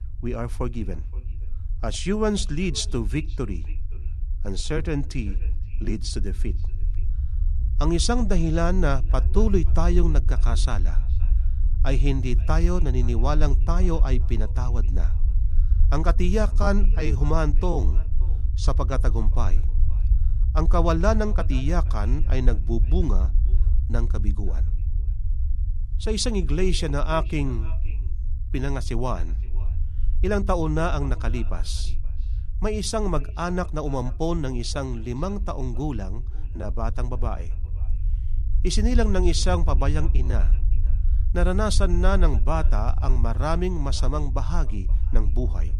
we are forgiven. Assurance leads to victory. Uncertainty leads to defeat. Ang isang dahilan na patuloy tayong nagkakasala, ay hindi tayo naniniwalang tayo ay pinatawad na. Ang katiyakan ay humantong sa pagkatagumpay. Ang kawalan ng katiyakan ay nagbubunga ng kabiguan. Sa isang iglesia na aking pinangasiwan, ilang taon na ang nakalipas. May isang mag-anak na umampon ng isang limang taong gulang na batang babae. Isinilang ng isang pabayang ina naranasan na ng bata ang maraming masamang bahagi ng buhay